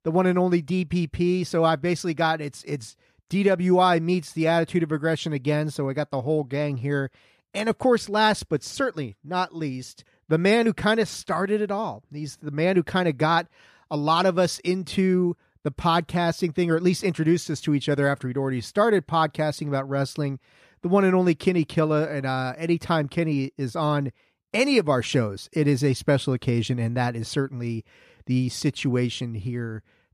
The one and only DPP. So I basically got it's, it's DWI meets the attitude of aggression again. So I got the whole gang here. And of course, last but certainly not least, the man who kind of started it all. He's the man who kind of got a lot of us into the podcasting thing, or at least introduced us to each other after we'd already started podcasting about wrestling. The one and only Kenny Killer. And uh, anytime Kenny is on any of our shows, it is a special occasion. And that is certainly the situation here